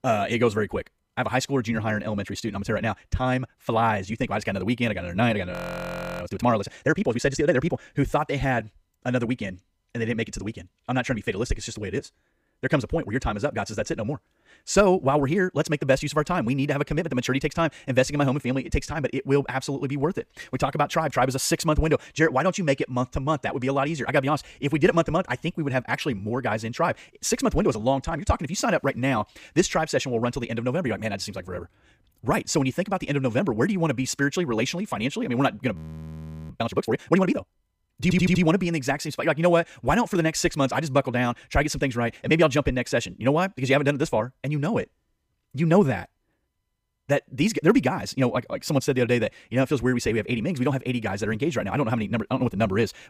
uh, it goes very quick. I have a high school or junior higher and elementary student. I'm gonna tell you right now, time Flies. You think, well, I just got another weekend. I got another night. I got to know. Let's do it tomorrow. Let's... There are people, as we said just the other day, there are people who thought they had another weekend and they didn't make it to the weekend. I'm not trying to be fatalistic. It's just the way it is. There comes a point where your time is up. God says, that's it, no more. So while we're here, let's make the best use of our time. We need to have a commitment. The maturity takes time. Investing in my home and family, it takes time, but it will absolutely be worth it. We talk about tribe. Tribe is a six month window. Jared, why don't you make it month to month? That would be a lot easier. I gotta be honest, if we did it month to month, I think we would have actually more guys in tribe. Six month window is a long time. You're talking, if you sign up right now, this tribe session will run till the end of November. You're like, man, that just seems like forever. Right. So when you think about the end of November, where do you want to be spiritually, relationally, financially? I mean, we're not going to balance your books for you. Where do you want to be though? Do you want to be in the exact same spot? You're like, "You know what? Why don't for the next 6 months I just buckle down, try to get some things right, and maybe I'll jump in next session." You know why? Because you haven't done it this far, and you know it. You know that that these there'll be guys you know like like someone said the other day that you know it feels weird we say we have 80 mings. we don't have 80 guys that are engaged right now i don't know how many number i don't know what the number is